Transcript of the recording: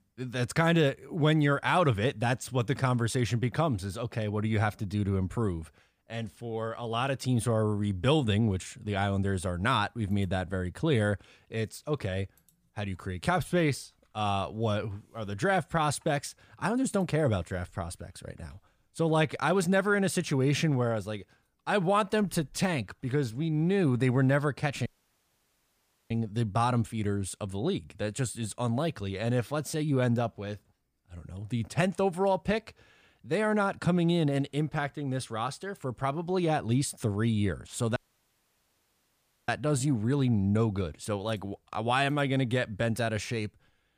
that's kind of when you're out of it, that's what the conversation becomes is okay, what do you have to do to improve? And for a lot of teams who are rebuilding, which the Islanders are not, we've made that very clear it's okay, how do you create cap space? Uh, what are the draft prospects i just don't care about draft prospects right now so like i was never in a situation where i was like i want them to tank because we knew they were never catching the bottom feeders of the league that just is unlikely and if let's say you end up with i don't know the 10th overall pick they are not coming in and impacting this roster for probably at least three years so that does you really no good so like why am i going to get bent out of shape